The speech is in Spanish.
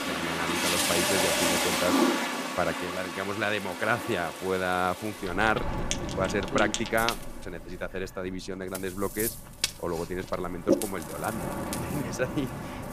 O sea, uno analiza los países y, al fin de cuentas, para que, la, digamos, la democracia pueda funcionar, pueda ser sí. práctica, se necesita hacer esta división de grandes bloques. O luego tienes parlamentos como el de Holanda, que tienes ahí